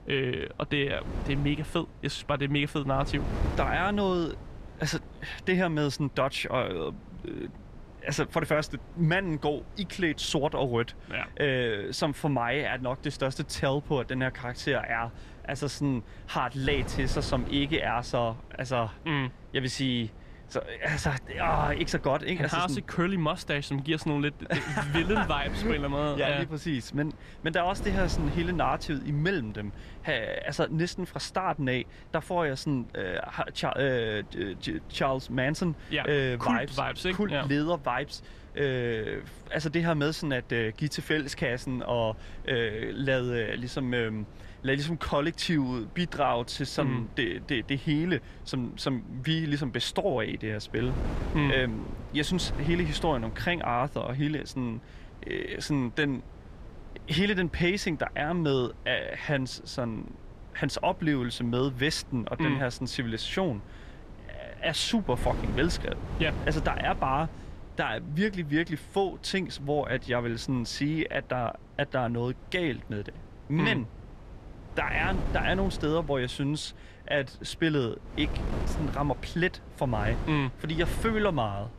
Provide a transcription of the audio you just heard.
øh, og det er det er mega fed jeg synes bare det er mega fedt narrativ der er noget altså det her med sådan Dutch og øh, Altså for det første manden går iklædt sort og rødt, ja. øh, som for mig er nok det største tal på, at den her karakter er altså sådan har et lag til sig, som ikke er så altså, mm. jeg vil sige. Så, altså, oh, ikke så godt, ikke? Jeg altså har sådan... også et curly mustache, som giver sådan nogle lidt vilde vibes på en eller måde. Ja, lige ja. præcis. Men, men der er også det her sådan, hele narrativet imellem dem. Altså, næsten fra starten af, der får jeg sådan uh, Charles Manson ja, uh, kult-vibes, vibes. Kult ja. vibes, ikke? Øh, altså det her med sådan at øh, give til fælleskassen og øh, lade ligesom, øh, lade, ligesom bidrag til som mm. det, det, det hele som som vi ligesom består af det her spil. Mm. Øh, jeg synes hele historien omkring Arthur og hele sådan, øh, sådan den hele den pacing der er med at hans sådan hans oplevelse med vesten og mm. den her sådan civilisation er super fucking velskrevet. Yeah. Altså der er bare der er virkelig, virkelig få ting, hvor at jeg vil sådan sige, at der, at der er noget galt med det. Men mm. der, er, der er nogle steder, hvor jeg synes, at spillet ikke sådan rammer plet for mig. Mm. Fordi jeg føler meget.